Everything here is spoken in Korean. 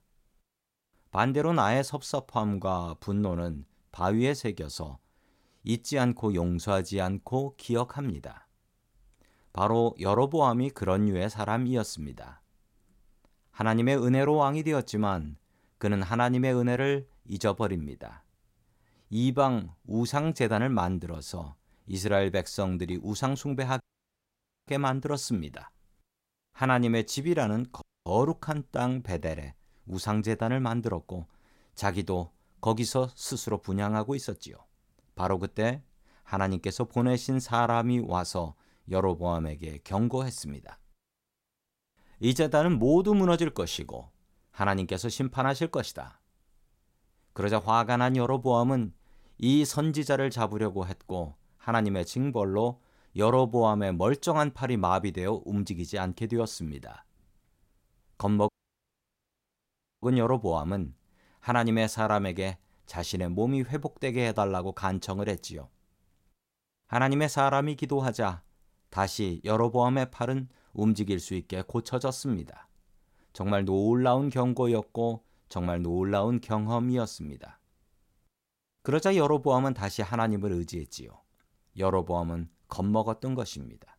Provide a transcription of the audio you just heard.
반대로 나의 섭섭함과 분노는 바위에 새겨서 잊지 않고 용서하지 않고 기억합니다. 바로 여러 보암이 그런 유의 사람이었습니다. 하나님의 은혜로 왕이 되었지만 그는 하나님의 은혜를 잊어버립니다. 이방 우상재단을 만들어서 이스라엘 백성들이 우상 숭배하게 만들었습니다. 하나님의 집이라는 거룩한 땅베델에 우상재단을 만들었고 자기도 거기서 스스로 분양하고 있었지요. 바로 그때 하나님께서 보내신 사람이 와서 여로보암에게 경고했습니다. 이 재단은 모두 무너질 것이고 하나님께서 심판하실 것이다. 그러자 화가 난여로보암은 이 선지자를 잡으려고 했고 하나님의 징벌로 여로보암의 멀쩡한 팔이 마비되어 움직이지 않게 되었습니다. 겁먹은 여로보암은 하나님의 사람에게 자신의 몸이 회복되게 해 달라고 간청을 했지요. 하나님의 사람이 기도하자 다시 여로보암의 팔은 움직일 수 있게 고쳐졌습니다. 정말 놀라운 경고였고 정말 놀라운 경험이었습니다. 그러자 여로보암은 다시 하나님을 의지했지요. 여로보암은 겁먹었던 것입니다.